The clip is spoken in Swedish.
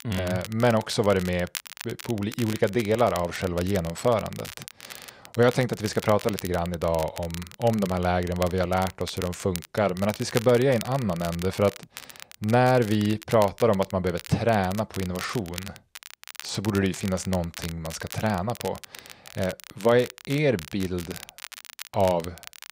men också varit med i olika delar av själva genomförandet. Jag tänkte att vi ska prata lite grann idag om, om de här lägren, vad vi har lärt oss hur de funkar. Men att vi ska börja i en annan ände. För att när vi pratar om att man behöver träna på innovation så borde det ju finnas någonting man ska träna på. Eh, vad är er bild av